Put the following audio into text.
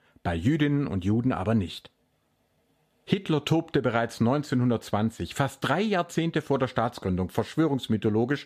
bei Jüdinnen und Juden aber nicht. Hitler tobte bereits 1920, fast drei Jahrzehnte vor der Staatsgründung, verschwörungsmythologisch,